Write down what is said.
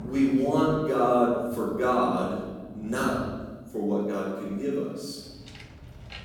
we want God for God, not for what God can give us,